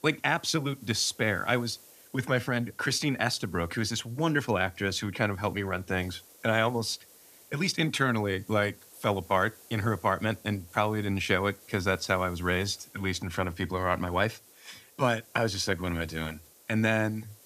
Like, absolute despair. I was with my friend, Christine Estabrook, who is this wonderful actress who would kind of help me run things. And I almost. At least internally, like fell apart in her apartment and probably didn't show it because that's how I was raised, at least in front of people who aren't my wife. But I was just like, what am I doing? And then